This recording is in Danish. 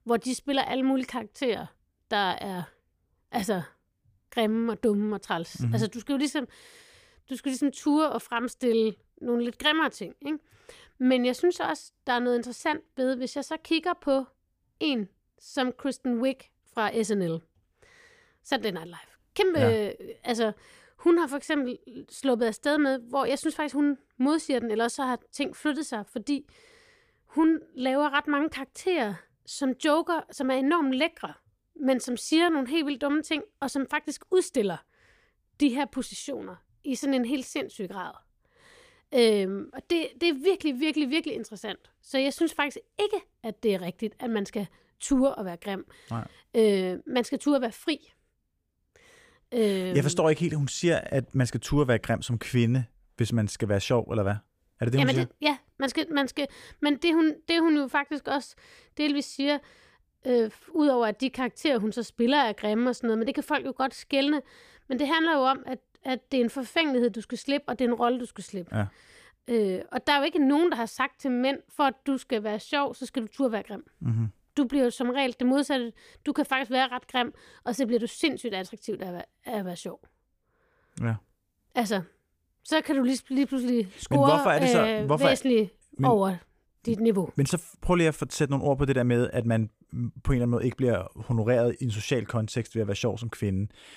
hvor de spiller alle mulige karakterer, der er altså, grimme og dumme og træls. Mm-hmm. Altså, du skal jo ligesom, du skal ligesom ture og fremstille nogle lidt grimmere ting. Ikke? Men jeg synes også, der er noget interessant ved, hvis jeg så kigger på en som Kristen Wick fra SNL. Sådan den er live. Kæmpe, ja. øh, altså, hun har for eksempel sluppet af sted med, hvor jeg synes faktisk, hun modsiger den, eller så har ting flyttet sig, fordi hun laver ret mange karakterer, som joker, som er enormt lækre, men som siger nogle helt vildt dumme ting, og som faktisk udstiller de her positioner, i sådan en helt sindssyg grad. Øh, og det, det er virkelig, virkelig, virkelig interessant. Så jeg synes faktisk ikke, at det er rigtigt, at man skal tur at være grim. Nej. Øh, man skal tur at være fri. Øh, Jeg forstår ikke helt, at hun siger, at man skal tur at være grim som kvinde, hvis man skal være sjov, eller hvad? Er det det, hun ja, siger? Det, ja, man skal, man skal men det hun, det hun jo faktisk også delvis siger, øh, ud over at de karakterer, hun så spiller, er grimme og sådan noget, men det kan folk jo godt skælne. Men det handler jo om, at, at det er en forfængelighed, du skal slippe, og det er en rolle, du skal slippe. Ja. Øh, og der er jo ikke nogen, der har sagt til mænd, for at du skal være sjov, så skal du tur være grim. Mm-hmm. Du bliver som regel det modsatte. Du kan faktisk være ret grim, og så bliver du sindssygt attraktiv af at være, at være sjov. Ja. Altså, så kan du lige, lige pludselig score men hvorfor er det så? Hvorfor væsentligt er... men, over dit niveau. Men, men så prøv lige at sætte nogle ord på det der med, at man på en eller anden måde ikke bliver honoreret i en social kontekst ved at være sjov som kvinde.